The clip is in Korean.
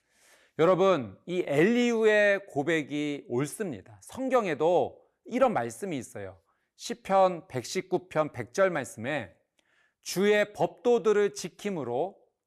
여러분, 이 엘리우의 고백이 옳습니다. 성경에도 이런 말씀이 있어요. 시편 119편, 100절 말씀에 주의 법도들을 지킴으로